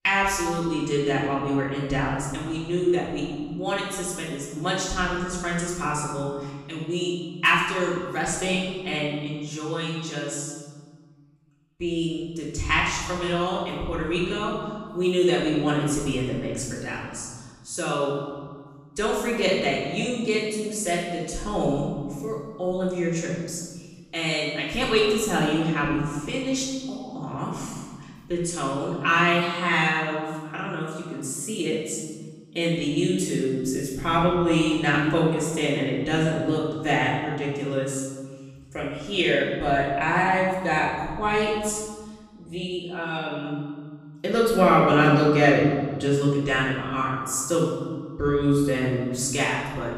absolutely did that while we were in Dallas. And we knew that we wanted to spend as much time with his friends as possible. And we, after resting and enjoying just being detached from it all in Puerto Rico, we knew that we wanted to be in the mix for Dallas. So don't forget that you get to set the tone for all of your trips. And I can't wait to tell you how we finished off the tone. I have, I don't know if you can see it in the YouTubes. It's probably not focused in and it doesn't look that ridiculous from here, but I've got quite the, um, it looks wild when I look at it, just looking down at my arm, it's still bruised and scabbed, but